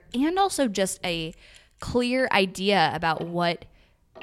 and also just a clear idea about what